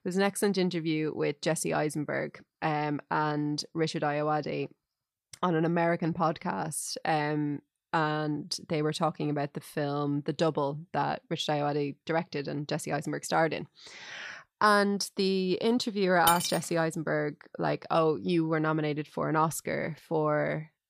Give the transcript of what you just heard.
it was an excellent interview with jesse eisenberg um and richard iowardi on an American podcast, um, and they were talking about the film *The Double* that Richard Ayoade directed and Jesse Eisenberg starred in. And the interviewer asked Jesse Eisenberg, "Like, oh, you were nominated for an Oscar for